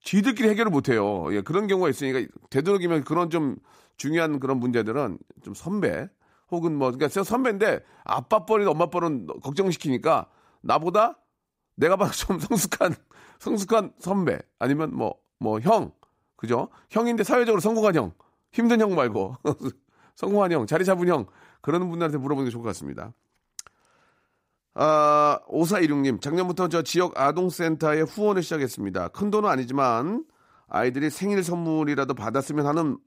지들끼리 해결을 못 해요. 예, 그런 경우가 있으니까, 되도록이면, 그런 좀, 중요한 그런 문제들은, 좀, 선배, 혹은 뭐, 그러니까 선배인데, 아빠 뻘이든 엄마 뻘은 걱정시키니까, 나보다, 내가 봐도 좀, 성숙한, 성숙한 선배, 아니면 뭐, 뭐, 형, 그죠? 형인데, 사회적으로 성공한 형, 힘든 형 말고, 성공한 형, 자리 잡은 형, 그런 분들한테 물어보는 게 좋을 것 같습니다. 아, 5416님. 작년부터 저 지역 아동센터에 후원을 시작했습니다. 큰 돈은 아니지만 아이들이 생일 선물이라도 받았으면 하는